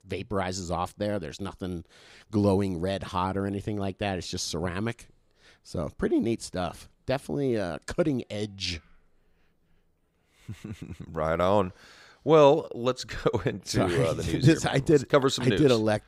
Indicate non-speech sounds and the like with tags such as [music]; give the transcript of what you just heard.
vaporizes off there. There's nothing glowing red hot or anything like that. It's just ceramic. So pretty neat stuff. Definitely a cutting edge. [laughs] right on. Well, let's go into Sorry, uh, the news. I did, here. Let's I did cover some I news. I did